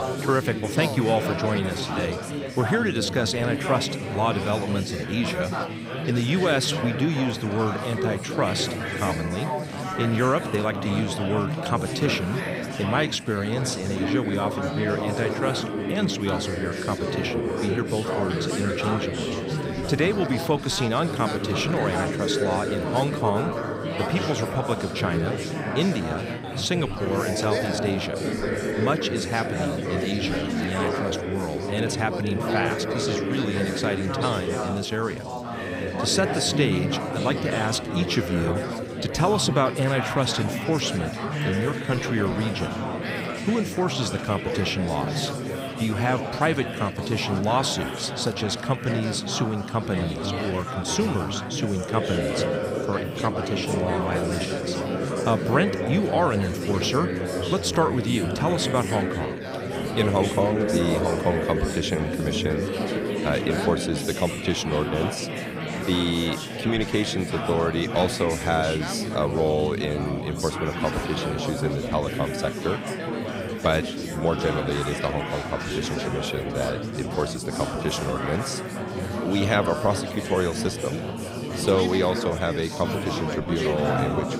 Terrific. Well, thank you all for joining us today. We're here to discuss antitrust law developments in Asia. In the U.S., we do use the word antitrust commonly. In Europe, they like to use the word competition. In my experience in Asia, we often hear antitrust and we also hear competition. We hear both words interchangeably. Today, we'll be focusing on competition or antitrust law in Hong Kong, the People's Republic of China, India, Singapore, and Southeast Asia. Much is happening in Asia in the antitrust world, and it's happening fast. This is really an exciting time in this area. To set the stage, I'd like to ask each of you to tell us about antitrust enforcement in your country or region. Who enforces the competition laws? Do you have private competition lawsuits, such as companies suing companies or consumers suing companies for competition law violations? Uh, Brent, you are an enforcer. Let's start with you. Tell us about Hong Kong. In Hong Kong, the Hong Kong Competition Commission uh, enforces the competition ordinance. The Communications Authority also has a role in enforcement of competition issues in the telecom sector. But more generally, it is the Hong Kong Competition Commission that enforces the competition ordinance. We have a prosecutorial system. So we also have a competition tribunal in which